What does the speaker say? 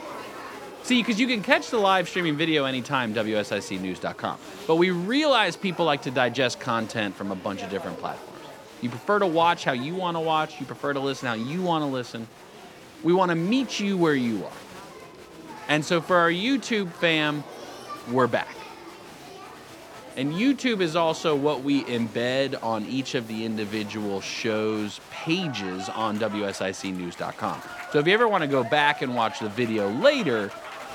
See, because you can catch the live streaming video anytime, WSICnews.com. But we realize people like to digest content from a bunch of different platforms. You prefer to watch how you want to watch, you prefer to listen how you want to listen. We want to meet you where you are. And so, for our YouTube fam, we're back. And YouTube is also what we embed on each of the individual shows' pages on WSICnews.com. So if you ever want to go back and watch the video later,